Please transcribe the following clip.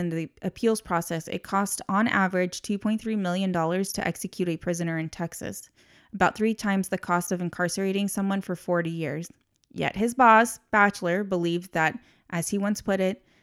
the appeals process, it cost on average $2.3 million to execute a prisoner in Texas, about three times the cost of incarcerating someone for 40 years. Yet his boss, Bachelor, believed that, as he once put it,